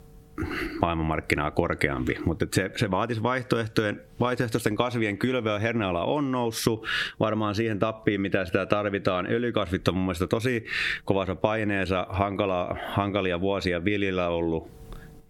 maailmanmarkkinaa korkeampi, mutta se, se vaatisi vaihtoehtojen, vaihtoehtoisten kasvien kylvää, herneala on noussut varmaan siihen tappiin, mitä sitä tarvitaan, öljykasvit on mun mielestä tosi kovassa paineessa, Hankala, hankalia vuosia viljellä ollut,